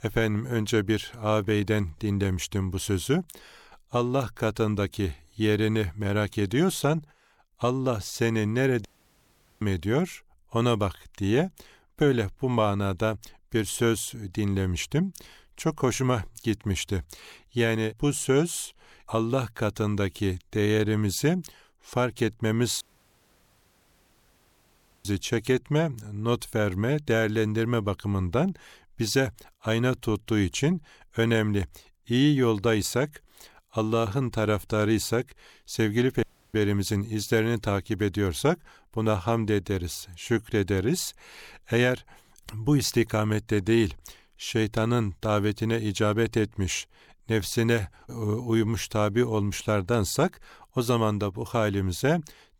Efendim önce bir ağabeyden dinlemiştim bu sözü. Allah katındaki yerini merak ediyorsan, Allah seni nerede istihdam ediyor ona bak diye böyle bu manada bir söz dinlemiştim. Çok hoşuma gitmişti. Yani bu söz Allah katındaki değerimizi fark etmemiz kendimizi çek etme, not verme, değerlendirme bakımından bize ayna tuttuğu için önemli. İyi yoldaysak Allah'ın taraftarıysak, sevgili peygamberimizin izlerini takip ediyorsak buna hamd ederiz, şükrederiz. Eğer bu istikamette değil, şeytanın davetine icabet etmiş, nefsine uymuş tabi olmuşlardansak o zaman da bu halimize